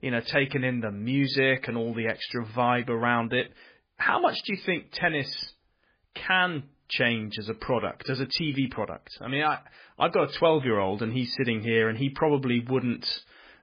you know, taken in the music and all the extra vibe around it, how much do you think tennis can change as a product, as a TV product? I mean, I I've got a 12 year old and he's sitting here and he probably wouldn't